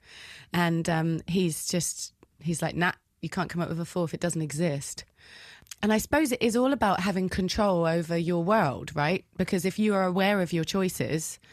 And um, he's just he's like, Nah, you can't come up with a fourth. It doesn't exist. And I suppose it is all about having control over your world, right? Because if you are aware of your choices,